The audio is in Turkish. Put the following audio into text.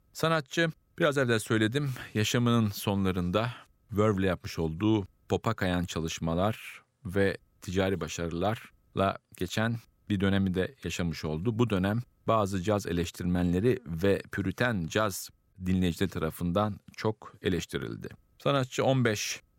Sanatçı, biraz evvel söyledim, yaşamının sonlarında Verve'le yapmış olduğu popa kayan çalışmalar ve ticari başarılarla geçen bir dönemi de yaşamış oldu. Bu dönem bazı caz eleştirmenleri ve pürüten caz dinleyicileri tarafından çok eleştirildi. Sanatçı 15